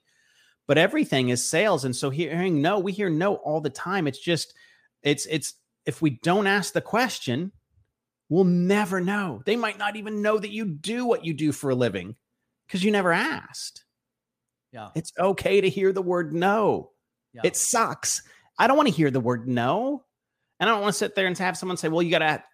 But everything is sales. And so hearing no, we hear no all the time. It's just, it's, it's if we don't ask the question, we'll never know. They might not even know that you do what you do for a living because you never asked. Yeah. It's okay to hear the word no. Yeah. It sucks. I don't want to hear the word no. And I don't want to sit there and have someone say, Well, you gotta